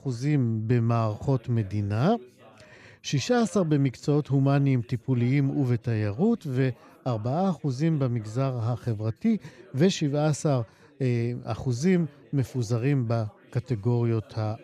במערכות מדינה, 16 במקצועות הומניים טיפוליים ובתיירות, ו-4 אחוזים במגזר החברתי, ו-17 eh, אחוזים מפוזרים בקטגוריות